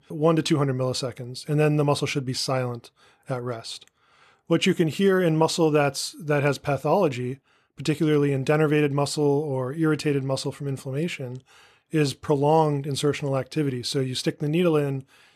one to two hundred milliseconds, and then the muscle should be silent at rest. What you can hear in muscle that's that has pathology, particularly in denervated muscle or irritated muscle from inflammation is prolonged insertional activity so you stick the needle in